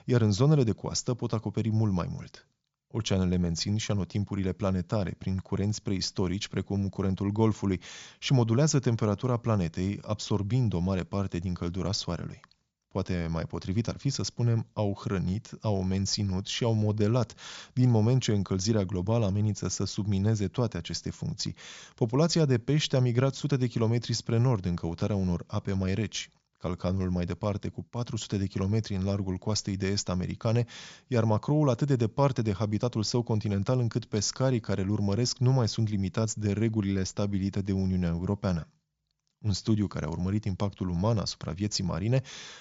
iar în zonele de coastă pot acoperi mult mai mult. Oceanele mențin și anotimpurile planetare prin curenți preistorici precum curentul golfului și modulează temperatura planetei, absorbind o mare parte din căldura soarelui. Poate mai potrivit ar fi să spunem, au hrănit, au menținut și au modelat din moment ce încălzirea globală amenință să submineze toate aceste funcții. Populația de pește a migrat sute de kilometri spre nord în căutarea unor ape mai reci calcanul mai departe cu 400 de kilometri în largul coastei de est americane, iar macroul atât de departe de habitatul său continental încât pescarii care îl urmăresc nu mai sunt limitați de regulile stabilite de Uniunea Europeană. Un studiu care a urmărit impactul uman asupra vieții marine